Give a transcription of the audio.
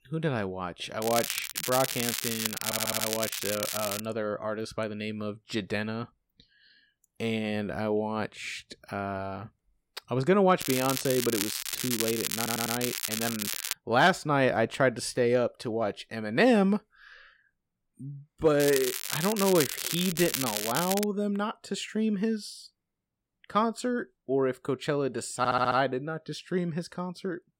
who did I watch? I watched Brockhampton. I watched uh, uh, another artist by the name of Jadena, And I watched. Uh, I was going to watch Beyonce, but it was too late at night. And then last night, I tried to stay up to watch Eminem but I don't know if he didn't allow them not to stream his concert or if Coachella decided not to stream his concert